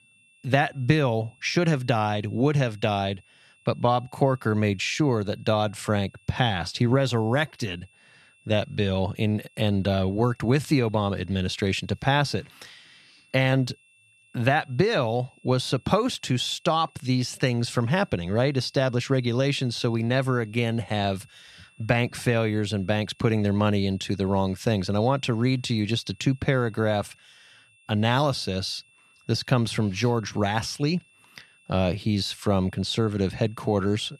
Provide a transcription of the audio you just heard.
that bill should have died would have died but Bob Corker made sure that Dodd-Frank passed he resurrected that bill in, and uh, worked with the Obama administration to pass it. And that bill was supposed to stop these things from happening, right? Establish regulations so we never again have bank failures and banks putting their money into the wrong things. And I want to read to you just a two paragraph analysis. This comes from George Rassley, uh, he's from conservative headquarters.